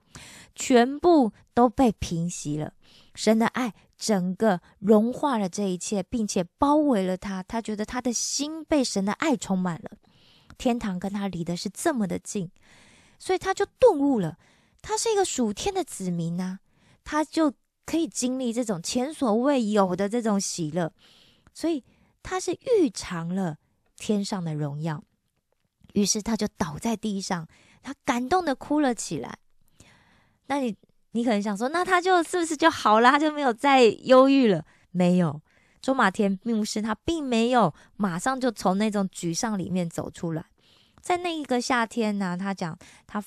，全部都被平息了。神的爱整个融化了这一切，并且包围了他。他觉得他的心被神的爱充满了。天堂跟他离的是这么的近，所以他就顿悟了。他是一个属天的子民呐、啊，他就可以经历这种前所未有的这种喜乐，所以他是预尝了天上的荣耀。于是他就倒在地上，他感动的哭了起来。那你你可能想说，那他就是不是就好啦？他就没有再忧郁了？没有。周马田不是，他并没有马上就从那种沮丧里面走出来。在那一个夏天呢、啊，他讲他